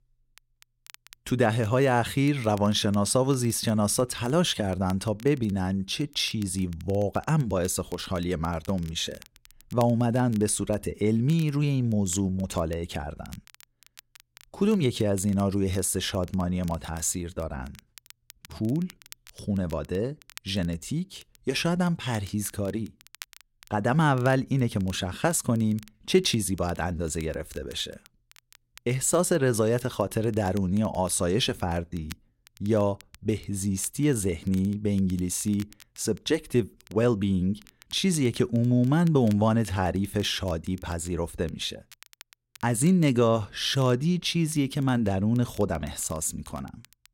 تو دهه های اخیر روانشناسا و زیستشناسا تلاش کردند تا ببینن چه چیزی واقعا باعث خوشحالی مردم میشه و اومدن به صورت علمی روی این موضوع مطالعه کردند. کدوم یکی از اینا روی حس شادمانی ما تاثیر دارن؟ پول، خونواده، ژنتیک یا شاید هم پرهیزکاری؟ قدم اول اینه که مشخص کنیم چه چیزی باید اندازه گرفته بشه. احساس رضایت خاطر درونی و آسایش فردی یا بهزیستی ذهنی به انگلیسی subjective well-being چیزیه که عموماً به عنوان تعریف شادی پذیرفته میشه. از این نگاه شادی چیزیه که من درون خودم احساس می کنم.